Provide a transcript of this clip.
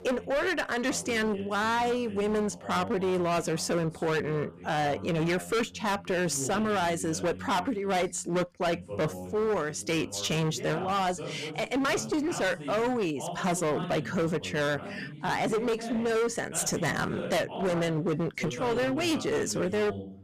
in order to understand why women's property laws are so important uh, you know your first chapter summarizes what property rights looked like before states changed their laws and, and my students are always puzzled by coverture uh, as it makes no sense to them that women wouldn't control their wages or their